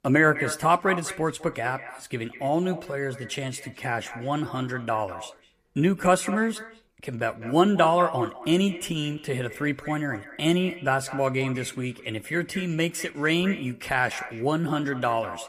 america's top-rated sportsbook app is giving all new players the chance to cash $100 new customers can bet $1 on any team to hit a three-pointer in any basketball game this week and if your team makes it rain you cash